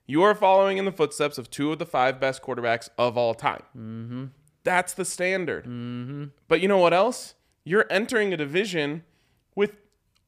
You are following in the footsteps of two of the five best quarterbacks of all time. Mm-hmm. That's the standard. Mm-hmm. But you know what else? You're entering a division with